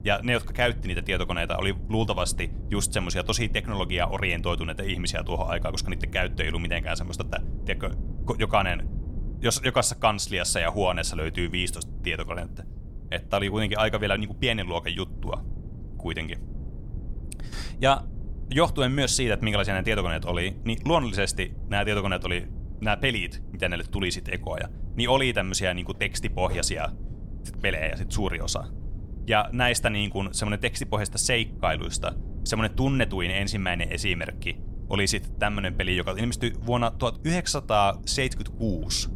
ja ne, jotka käytti niitä tietokoneita, oli luultavasti just semmoisia tosi teknologiaorientoituneita ihmisiä tuohon aikaan, koska niiden käyttö ei ollut mitenkään semmoista, että jokaisessa kansliassa ja huoneessa löytyy 15 tietokoneita, että oli kuitenkin aika vielä niin pienen luokan juttua kuitenkin. Ja johtuen myös siitä, että minkälaisia näitä tietokoneet oli, niin luonnollisesti nämä tietokoneet oli, nämä pelit, mitä näille tuli sitten ekoa, niin oli tämmöisiä niin kuin tekstipohjaisia pelejä ja sit suuri osa. Ja näistä niin kun, semmoinen tekstipohjaisista seikkailuista semmoinen tunnetuin ensimmäinen esimerkki oli sitten tämmöinen peli, joka ilmestyi vuonna